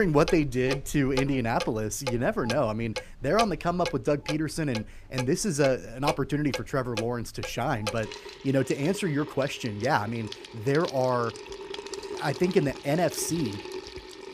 what they did to indianapolis you never know i mean they're on the come up with doug peterson and and this is a, an opportunity for trevor lawrence to shine but you know to answer your question yeah i mean there are i think in the nfc